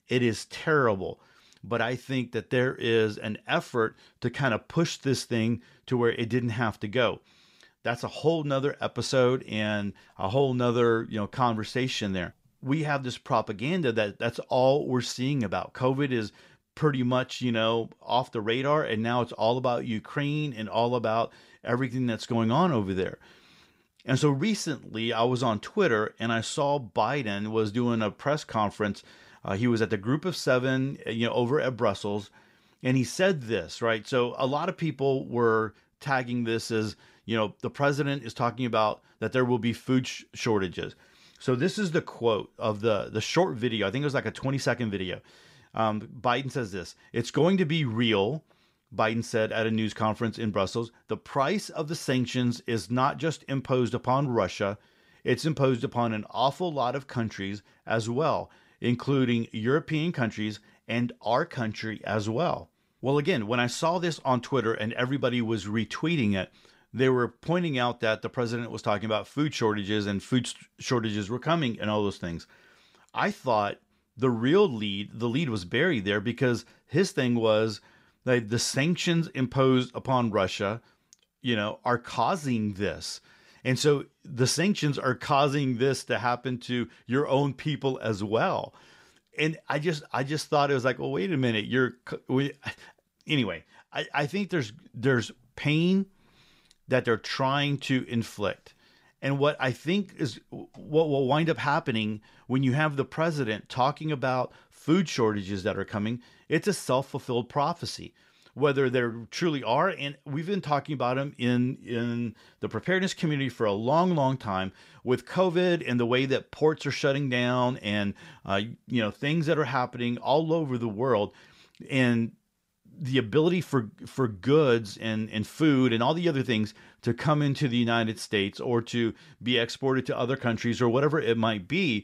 it is terrible. But I think that there is an effort to kind of push this thing to where it didn't have to go. That's a whole nother episode and a whole nother you know, conversation there. We have this propaganda that that's all we're seeing about. COVID is pretty much you know off the radar and now it's all about ukraine and all about everything that's going on over there and so recently i was on twitter and i saw biden was doing a press conference uh, he was at the group of seven you know over at brussels and he said this right so a lot of people were tagging this as you know the president is talking about that there will be food sh- shortages so this is the quote of the the short video i think it was like a 22nd video um, Biden says this, it's going to be real, Biden said at a news conference in Brussels. The price of the sanctions is not just imposed upon Russia, it's imposed upon an awful lot of countries as well, including European countries and our country as well. Well, again, when I saw this on Twitter and everybody was retweeting it, they were pointing out that the president was talking about food shortages and food st- shortages were coming and all those things. I thought the real lead the lead was buried there because his thing was like, the sanctions imposed upon russia you know are causing this and so the sanctions are causing this to happen to your own people as well and i just i just thought it was like well wait a minute you're we, anyway I, I think there's there's pain that they're trying to inflict and what i think is what will wind up happening when you have the president talking about food shortages that are coming it's a self-fulfilled prophecy whether there truly are and we've been talking about them in, in the preparedness community for a long long time with covid and the way that ports are shutting down and uh, you know things that are happening all over the world and the ability for for goods and, and food and all the other things to come into the United States or to be exported to other countries or whatever it might be,